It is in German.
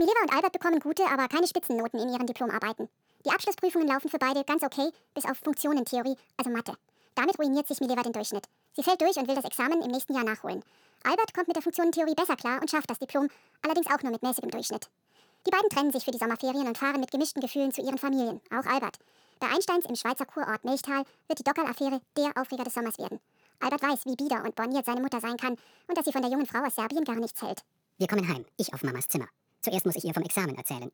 und Albert bekommen gute, aber keine Spitzennoten in ihren Diplomarbeiten. Die Abschlussprüfungen laufen für beide ganz okay, bis auf Funktionentheorie, also Mathe. Damit ruiniert sich Mileva den Durchschnitt. Sie fällt durch und will das Examen im nächsten Jahr nachholen. Albert kommt mit der Funktionentheorie besser klar und schafft das Diplom, allerdings auch nur mit mäßigem Durchschnitt. Die beiden trennen sich für die Sommerferien und fahren mit gemischten Gefühlen zu ihren Familien, auch Albert. Bei Einsteins im Schweizer Kurort Melchtal wird die Dockerlaffäre der Aufreger des Sommers werden. Albert weiß, wie bieder und borniert seine Mutter sein kann und dass sie von der jungen Frau aus Serbien gar nichts hält. Wir kommen heim, ich auf Mamas Zimmer. Zuerst muss ich ihr vom Examen erzählen.